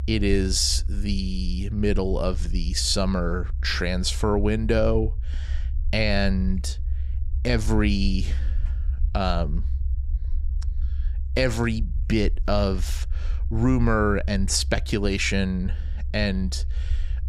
it is the middle of the summer transfer window and every um, every bit of rumor and speculation and